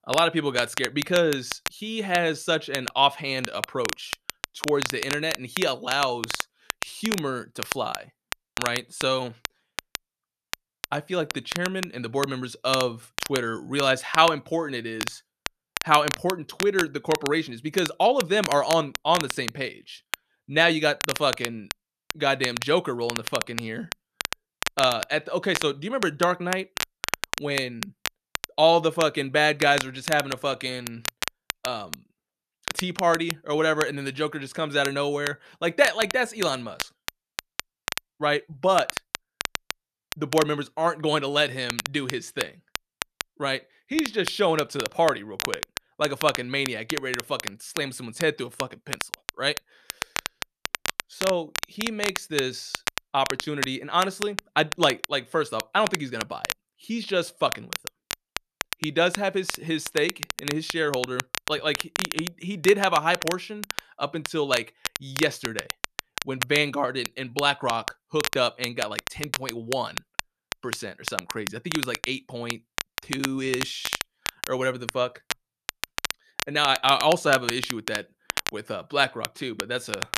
a lot of people got scared because he has such an offhand approach towards the internet and he allows humor to fly right so i feel like the chairman and the board members of twitter realize how important it is how important twitter the corporation is because all of them are on on the same page now you got the fucking goddamn joker rolling the fuck here uh at the, okay so do you remember dark knight when all the fucking bad guys were just having a fucking um a tea party or whatever, and then the Joker just comes out of nowhere. Like that, like that's Elon Musk. Right? But the board members aren't going to let him do his thing. Right? He's just showing up to the party real quick, like a fucking maniac, get ready to fucking slam someone's head through a fucking pencil, right? So he makes this opportunity. And honestly, I like like first off, I don't think he's gonna buy it. He's just fucking with them. He does have his his stake in his shareholder. Like, like he, he he did have a high portion up until like yesterday, when Vanguard and BlackRock hooked up and got like ten point one percent or something crazy. I think he was like eight point two ish or whatever the fuck. And now I, I also have an issue with that with uh, BlackRock too, but that's a